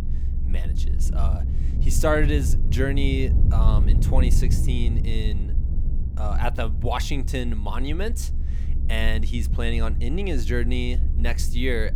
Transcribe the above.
manages uh, he started his journey um, in 2016 in, uh, at the washington monument and he's planning on ending his journey next year